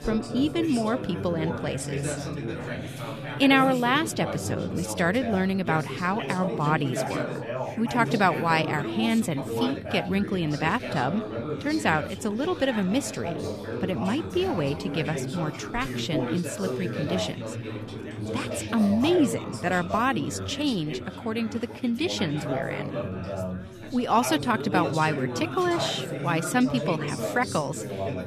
from even more people and places. In our last episode, we started learning about how our bodies work. We talked about why our hands and feet get wrinkly in the bathtub. Turns out it's a little bit of a mystery, but it might be a way to give us more traction in slippery conditions. That's amazing that our bodies change according to the conditions we're in. We also talked about why we're ticklish, why some people have freckles,